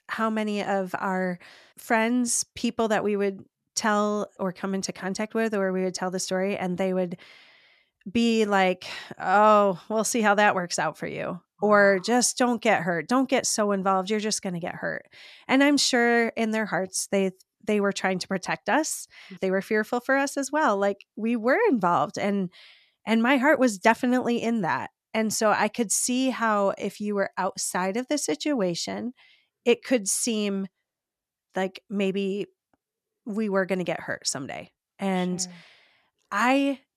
how many of our friends people that we would tell or come into contact with or we would tell the story and they would be like, "Oh, we'll see how that works out for you." Or wow. just don't get hurt. Don't get so involved. You're just going to get hurt. And I'm sure in their hearts they they were trying to protect us. They were fearful for us as well. Like we were involved and and my heart was definitely in that. And so I could see how if you were outside of the situation, it could seem like maybe we were going to get hurt someday. And sure. I